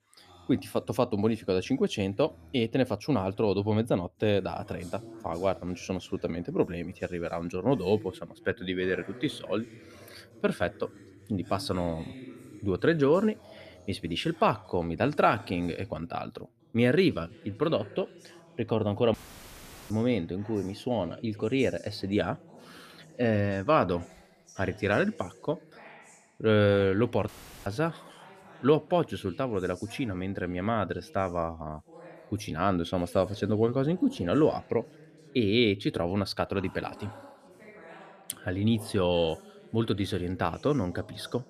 quindi ho fatto un bonifico da 500 e te ne faccio un altro dopo mezzanotte da 30, Fa ah, guarda non ci sono assolutamente problemi, ti arriverà un giorno dopo insomma, aspetto di vedere tutti i soldi perfetto, quindi passano due o tre giorni, mi spedisce il pacco, mi dà il tracking e quant'altro mi arriva il prodotto ricordo ancora quel momento in cui mi suona il corriere SDA eh, vado ritirare il pacco, eh, lo porto casa, lo appoggio sul tavolo della cucina mentre mia madre stava cucinando, insomma stava facendo qualcosa in cucina, lo apro e ci trovo una scatola di pelati. All'inizio molto disorientato, non capisco,